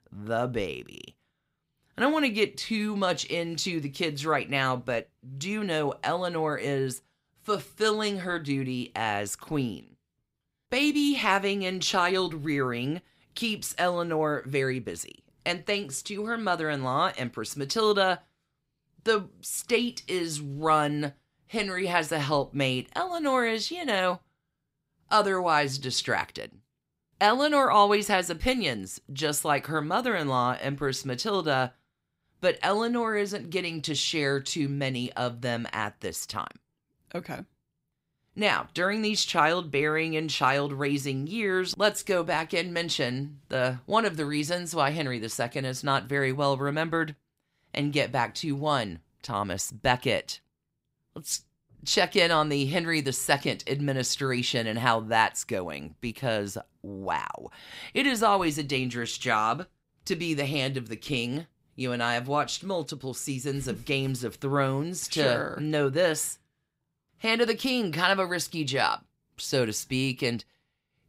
the baby i don't want to get too much into the kids right now but do you know eleanor is Fulfilling her duty as queen. Baby having and child rearing keeps Eleanor very busy. And thanks to her mother in law, Empress Matilda, the state is run. Henry has a helpmate. Eleanor is, you know, otherwise distracted. Eleanor always has opinions, just like her mother in law, Empress Matilda, but Eleanor isn't getting to share too many of them at this time. OK. Now, during these child-bearing and child-raising years, let's go back and mention the one of the reasons why Henry II is not very well remembered, and get back to one, Thomas Beckett. Let's check in on the Henry II administration and how that's going, because, wow, it is always a dangerous job to be the hand of the king. You and I have watched multiple seasons of Games of Thrones to sure. know this. Hand of the king, kind of a risky job, so to speak. And